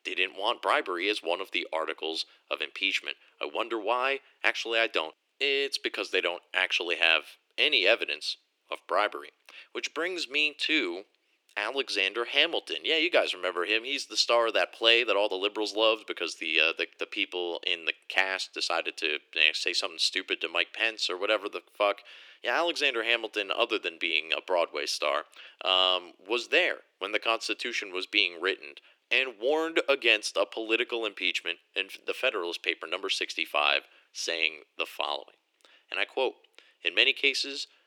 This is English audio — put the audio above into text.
didn't want bribery as one of the articles of impeachment. I wonder why. Actually, I don't. It's because they don't actually have any evidence of bribery. Which brings me to. Alexander Hamilton, yeah, you guys remember him? He's the star of that play that all the liberals loved because the uh, the, the people in the cast decided to you know, say something stupid to Mike Pence or whatever the fuck. Yeah, Alexander Hamilton, other than being a Broadway star, um, was there when the Constitution was being written and warned against a political impeachment in the Federalist Paper number sixty-five, saying the following. And I quote: "In many cases,